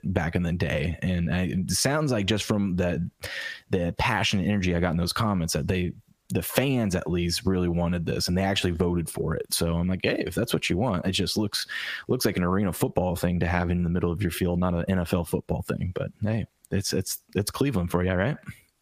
back in the day, and I, it sounds like just from the the passionate energy I got in those comments that they the fans at least really wanted this and they actually voted for it. So I'm like, hey, if that's what you want, it just looks looks like an arena football thing to have in the middle of your field, not an NFL football thing. But hey, it's it's it's Cleveland for you, all right?